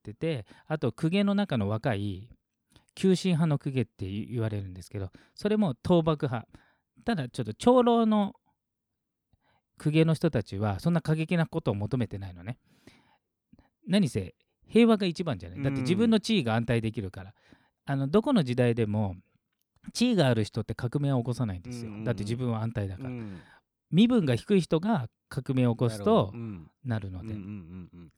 ててあと公家の中の若い旧心派の公家って言われるんですけどそれも倒幕派ただちょっと長老の公家の人たちはそんな過激なことを求めてないのね何せ平和が一番じゃないだって自分の地位が安泰できるから、うんうん、あのどこの時代でも地位がある人って革命を起こさないんですよ、うんうん、だって自分は安泰だから、うん、身分が低い人が革命を起こすとなるのでる、うんうんうんうん